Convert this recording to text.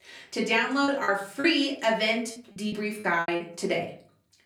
to download our free event debrief guide today